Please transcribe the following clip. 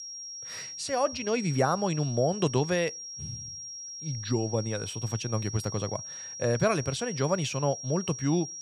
Se oggi noi viviamo in un mondo dove i giovani, adesso sto facendo anche questa cosa qua, eh, però le persone giovani sono molto più